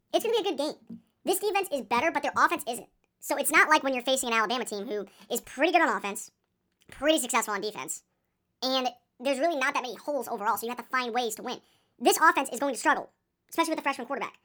it's going to be a good game. This defense is better, but their offense isn't. So it's not like when you're facing an Alabama team who is pretty good on offense, pretty successful on defense, and there's really not that many holes overall. So you have to find ways to win. This offense is going to struggle, especially with the freshman quarterback.